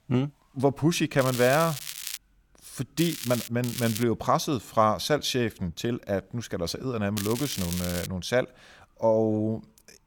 Mm. Hvor pushy kan man være? Fordi man man, man blev presset fra salgschefen til, at nu skal der så og lukkes nogle, øh, nogle salg. Og